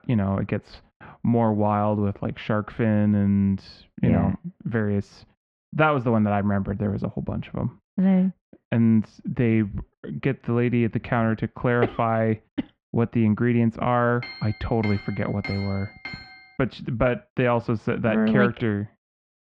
you know it gets more wild with like shark fin and you yeah. know various that was the one that i remembered there was a whole bunch of them okay. and they get the lady at the counter to clarify what the ingredients are i totally forget what they were but but they also said that we're character like-